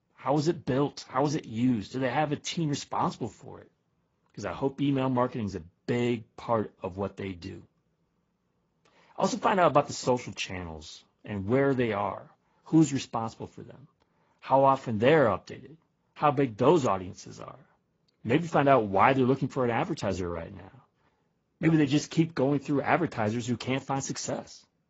How is it built? How is it used? Do they have a team responsible for it? Because I hope email marketing is a big part of what they do. Also, find out about the social channels and where they are, who's responsible for them, how often they're updated, how big those audiences are. Maybe find out why they're looking for an advertiser right now. Maybe they just keep going through advertisers who can't find success.